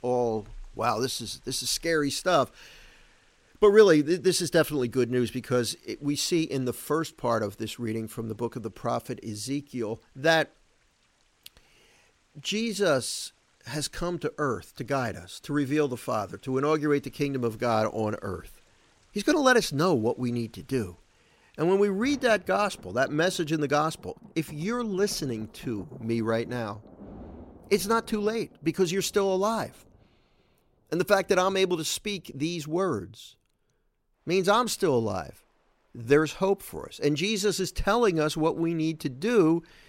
all wow this is this is scary stuff but really, this is definitely good news because it, we see in the first part of this reading from the book of the prophet Ezekiel that Jesus has come to earth to guide us, to reveal the Father, to inaugurate the kingdom of God on earth. He's going to let us know what we need to do. And when we read that gospel, that message in the gospel, if you're listening to me right now, it's not too late because you're still alive. And the fact that I'm able to speak these words. Means I'm still alive. There's hope for us. And Jesus is telling us what we need to do